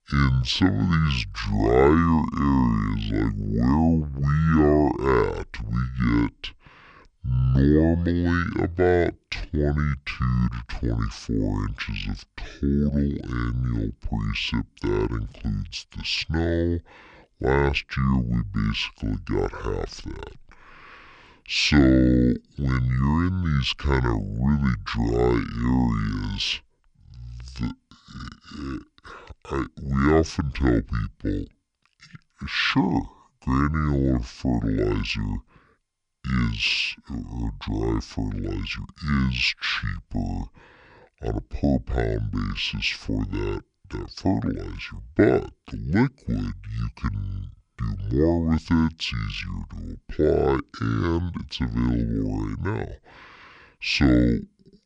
in some of these drier areas like where we are at, we get normally about 22 to 24 inches of total annual precip. That includes the snow. Last year we basically got half that. So when you're in these kind of really dry areas, the, I, we often tell people, sure, granular fertilizer is or dry fertilizer is cheaper on a per pound basis for that that fertilizer. But the liquid you can do more with it, it's easier to apply and it's available right now. So